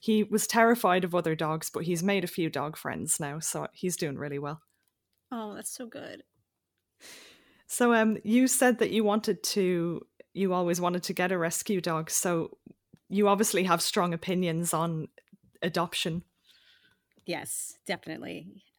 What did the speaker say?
he was terrified of other dogs, but he's made a few dog friends now, so he's doing really well. Oh that's so good. So um you said that you wanted to you always wanted to get a rescue dog so you obviously have strong opinions on adoption. Yes, definitely.